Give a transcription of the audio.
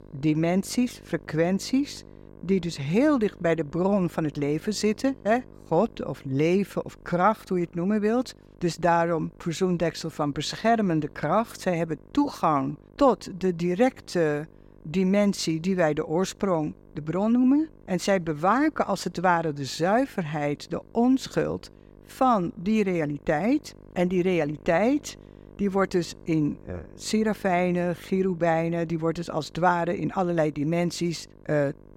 dimensies... frequenties... die dus heel dicht bij de bron van het leven zitten. God of leven... of kracht, hoe je het noemen wilt. Dus daarom verzoendeksel van beschermende kracht. Zij hebben toegang... tot de directe dimensie... die wij de oorsprong... de bron noemen. En zij bewaken als het ware de zuiverheid... de onschuld van die realiteit. En die realiteit... Die wordt dus in uh, serafijnen, cherubijnen, die wordt dus als het ware in allerlei dimensies.